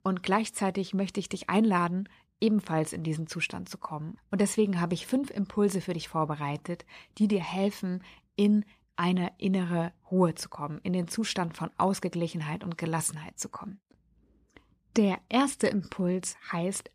und gleichzeitig möchte ich dich einladen, ebenfalls in diesen Zustand zu kommen. Und deswegen habe ich fünf Impulse für dich vorbereitet, die dir helfen, in eine innere Ruhe zu kommen, in den Zustand von Ausgeglichenheit und Gelassenheit zu kommen. Der erste Impuls heißt